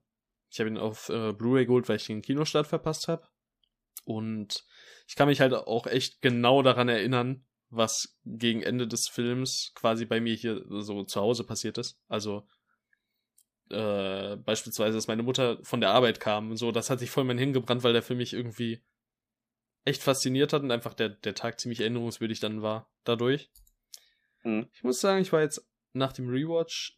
Ich habe ihn auf äh, Blu-Ray geholt, weil ich den Kinostart verpasst habe. Und ich kann mich halt auch echt genau daran erinnern, was gegen Ende des Films quasi bei mir hier so zu Hause passiert ist. Also äh, beispielsweise, dass meine Mutter von der Arbeit kam und so, das hat sich voll mein Hingebrannt, weil der für mich irgendwie echt fasziniert hat und einfach der, der Tag ziemlich erinnerungswürdig dann war dadurch. Hm. Ich muss sagen, ich war jetzt nach dem Rewatch